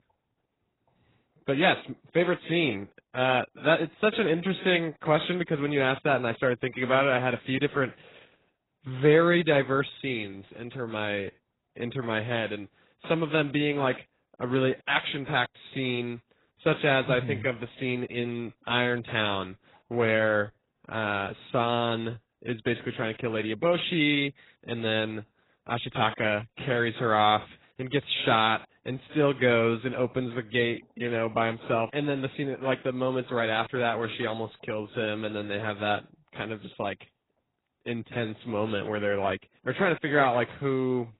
But yes, favorite scene. Uh, that it's such an interesting question because when you asked that and I started thinking about it, I had a few different, very diverse scenes enter my enter my head, and some of them being like a really action packed scene, such as mm-hmm. I think of the scene in Iron Town where uh, San is basically trying to kill Lady Eboshi, and then Ashitaka carries her off and gets shot. And still goes and opens the gate, you know, by himself. And then the scene, like the moments right after that where she almost kills him, and then they have that kind of just like intense moment where they're like, they're trying to figure out like who,